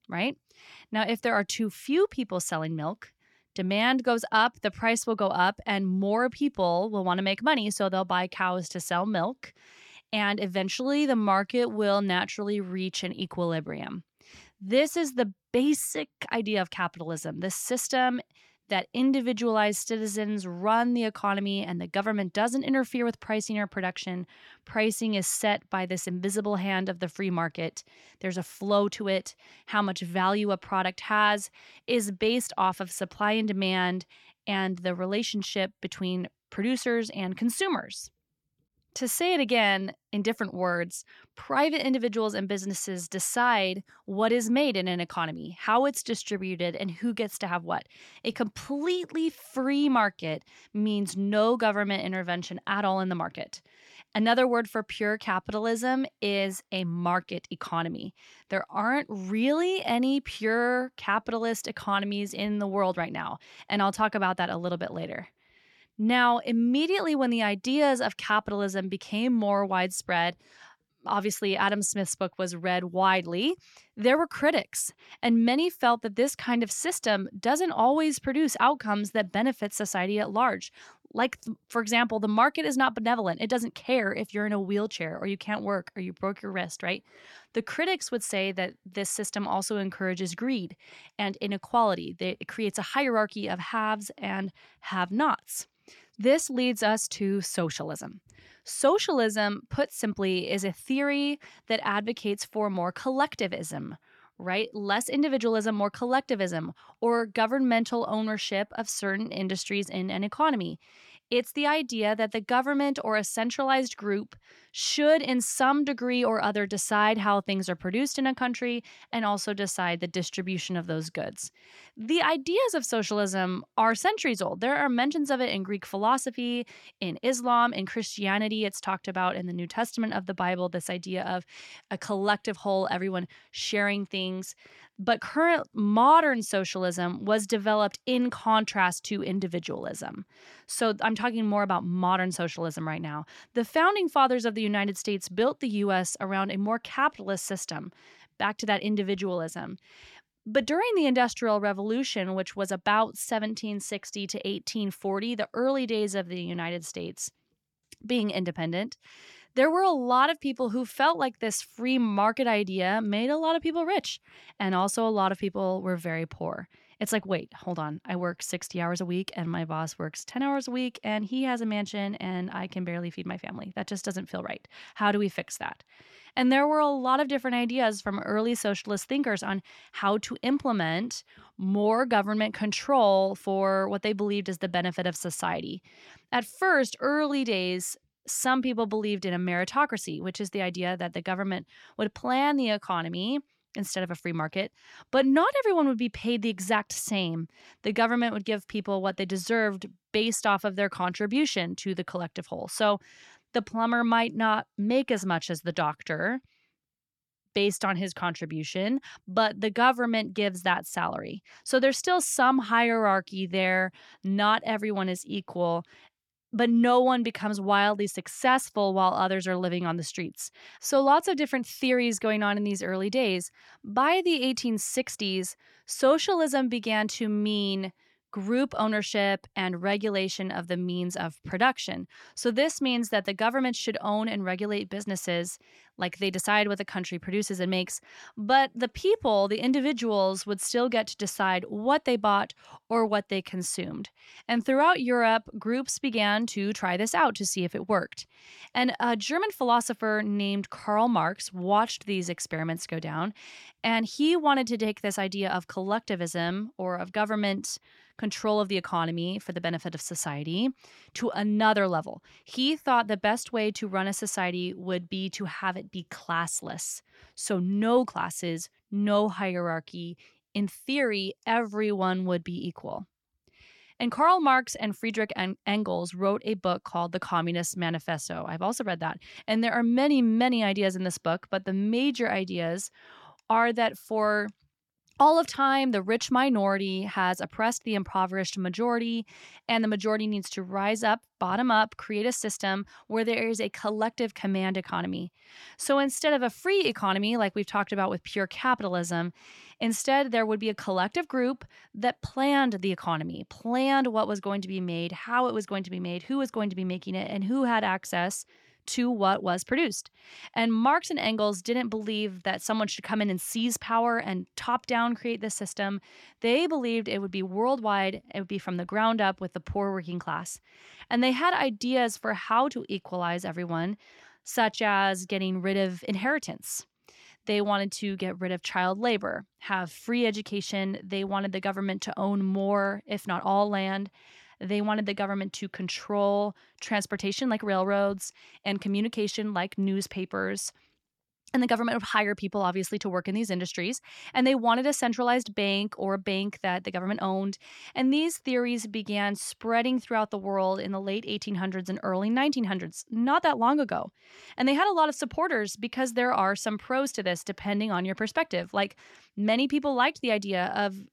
right? Now, if there are too few people selling milk, demand goes up, the price will go up, and more people will want to make money, so they'll buy cows to sell milk. And eventually, the market will naturally reach an equilibrium. This is the basic idea of capitalism the system that individualized citizens run the economy and the government doesn't interfere with pricing or production. Pricing is set by this invisible hand of the free market. There's a flow to it. How much value a product has is based off of supply and demand and the relationship between producers and consumers. To say it again in different words, private individuals and businesses decide what is made in an economy, how it's distributed, and who gets to have what. A completely free market means no government intervention at all in the market. Another word for pure capitalism is a market economy. There aren't really any pure capitalist economies in the world right now. And I'll talk about that a little bit later. Now, immediately when the ideas of capitalism became more widespread, obviously Adam Smith's book was read widely, there were critics. And many felt that this kind of system doesn't always produce outcomes that benefit society at large. Like, for example, the market is not benevolent. It doesn't care if you're in a wheelchair or you can't work or you broke your wrist, right? The critics would say that this system also encourages greed and inequality, it creates a hierarchy of haves and have nots. This leads us to socialism. Socialism, put simply, is a theory that advocates for more collectivism, right? Less individualism, more collectivism, or governmental ownership of certain industries in an economy. It's the idea that the government or a centralized group should, in some degree or other, decide how things are produced in a country and also decide the distribution of those goods. The ideas of socialism are centuries old. There are mentions of it in Greek philosophy, in Islam, in Christianity. It's talked about in the New Testament of the Bible this idea of a collective whole, everyone sharing things. But current modern socialism was developed in contrast to individualism. So I'm talking more about modern socialism right now. The founding fathers of the United States built the US around a more capitalist system, back to that individualism. But during the Industrial Revolution, which was about 1760 to 1840, the early days of the United States, being independent, there were a lot of people who felt like this free market idea made a lot of people rich. And also, a lot of people were very poor. It's like, wait, hold on. I work 60 hours a week and my boss works 10 hours a week and he has a mansion and I can barely feed my family. That just doesn't feel right. How do we fix that? And there were a lot of different ideas from early socialist thinkers on how to implement more government control for what they believed is the benefit of society. At first, early days, some people believed in a meritocracy, which is the idea that the government would plan the economy. Instead of a free market, but not everyone would be paid the exact same. The government would give people what they deserved based off of their contribution to the collective whole. So the plumber might not make as much as the doctor based on his contribution, but the government gives that salary. So there's still some hierarchy there. Not everyone is equal. But no one becomes wildly successful while others are living on the streets. So, lots of different theories going on in these early days. By the 1860s, socialism began to mean group ownership and regulation of the means of production. So, this means that the government should own and regulate businesses. Like they decide what the country produces and makes, but the people, the individuals, would still get to decide what they bought or what they consumed. And throughout Europe, groups began to try this out to see if it worked. And a German philosopher named Karl Marx watched these experiments go down, and he wanted to take this idea of collectivism or of government control of the economy for the benefit of society to another level. He thought the best way to run a society would be to have it. Be classless. So, no classes, no hierarchy. In theory, everyone would be equal. And Karl Marx and Friedrich Engels wrote a book called The Communist Manifesto. I've also read that. And there are many, many ideas in this book, but the major ideas are that for all of time, the rich minority has oppressed the impoverished majority, and the majority needs to rise up, bottom up, create a system where there is a collective command economy. So instead of a free economy, like we've talked about with pure capitalism, instead there would be a collective group that planned the economy, planned what was going to be made, how it was going to be made, who was going to be making it, and who had access. To what was produced. And Marx and Engels didn't believe that someone should come in and seize power and top down create the system. They believed it would be worldwide, it would be from the ground up with the poor working class. And they had ideas for how to equalize everyone, such as getting rid of inheritance. They wanted to get rid of child labor, have free education. They wanted the government to own more, if not all, land. They wanted the government to control transportation like railroads and communication like newspapers. And the government would hire people, obviously, to work in these industries. And they wanted a centralized bank or a bank that the government owned. And these theories began spreading throughout the world in the late 1800s and early 1900s, not that long ago. And they had a lot of supporters because there are some pros to this, depending on your perspective. Like many people liked the idea of